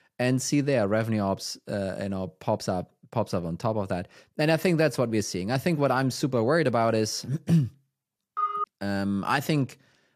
and see their revenue ops uh, you know pops up pops up on top of that and I think that's what we're seeing I think what i'm super worried about is Um, I think